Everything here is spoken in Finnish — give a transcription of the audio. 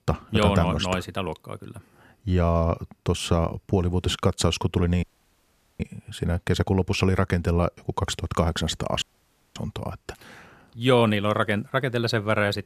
Joo, noin no, sitä luokkaa kyllä. Ja tuossa puolivuotiskatsaus, kun tuli, niin siinä kesäkuun lopussa oli rakenteella joku 2800 asuntoa. Että. Joo, niillä on rakenteella sen verran ja